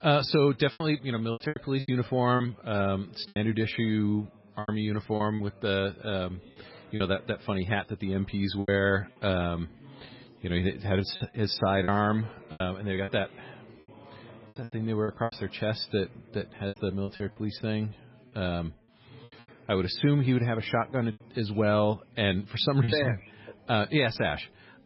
So definitely, you know, military police uniform, um, standard issue. Army uniform with the, um, you know that that funny hat that the MPs wear. Um, you know he had his, his sidearm, uh, and they got that. What's that thing they wear across their chest that that has the military police thing? Um, I would assume he would have a shotgun as well. And for some reason, uh, yeah, Sash.